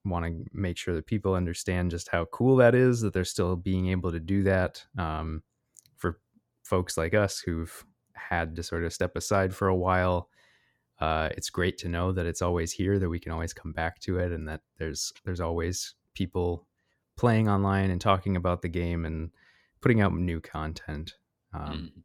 want to make sure that people understand just how cool that is—that they're still being able to do that um, for folks like us who've had to sort of step aside for a while. Uh, it's great to know that it's always here, that we can always come back to it, and that there's there's always people playing online and talking about the game and putting out new content. Um, mm.